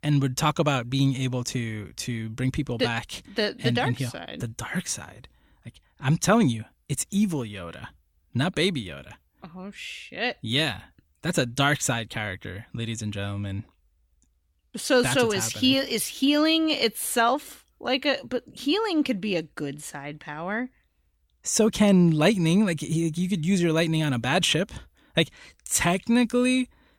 And would talk about being able to to bring people the, back. The, the and, dark and side. The dark side. Like I'm telling you, it's evil Yoda, not baby Yoda. Oh shit! Yeah, that's a dark side character, ladies and gentlemen. So, that's so is happening. he is healing itself like a but healing could be a good side power. So can lightning. Like you could use your lightning on a bad ship. Like technically.